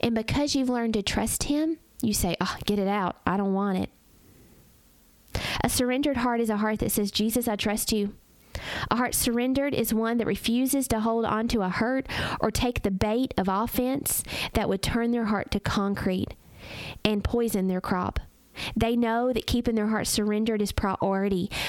and because you've learned to trust him you say oh get it out i don't want it. A surrendered heart is a heart that says Jesus I trust you. A heart surrendered is one that refuses to hold on to a hurt or take the bait of offense that would turn their heart to concrete and poison their crop. They know that keeping their heart surrendered is priority